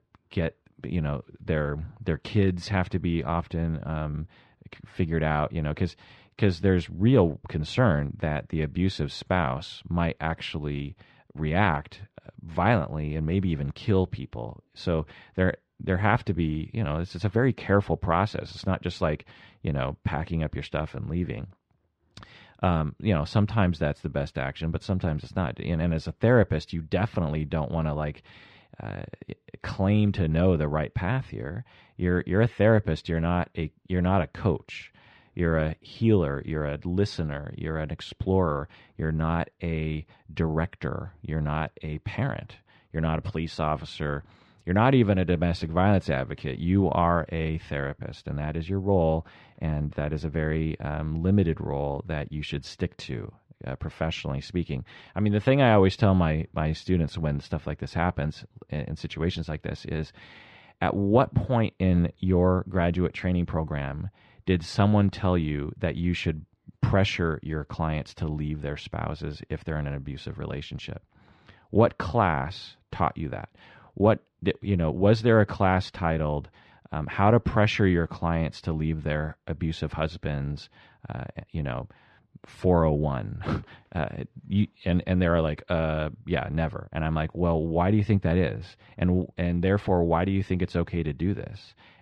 get you know their their kids have to be often um, figured out you know because because there's real concern that the abusive spouse might actually react violently and maybe even kill people so there there have to be, you know, it's, it's a very careful process. It's not just like, you know, packing up your stuff and leaving. Um, you know, sometimes that's the best action, but sometimes it's not. And, and as a therapist, you definitely don't want to like uh, claim to know the right path here. You're you're a therapist. You're not a you're not a coach. You're a healer. You're a listener. You're an explorer. You're not a director. You're not a parent. You're not a police officer. You're not even a domestic violence advocate. You are a therapist, and that is your role, and that is a very um, limited role that you should stick to, uh, professionally speaking. I mean, the thing I always tell my my students when stuff like this happens in, in situations like this is: At what point in your graduate training program did someone tell you that you should pressure your clients to leave their spouses if they're in an abusive relationship? What class taught you that? What you know? Was there a class titled um, "How to Pressure Your Clients to Leave Their Abusive Husbands"? Uh, you know, four oh one, and and they're like, "Uh, yeah, never." And I'm like, "Well, why do you think that is? And and therefore, why do you think it's okay to do this?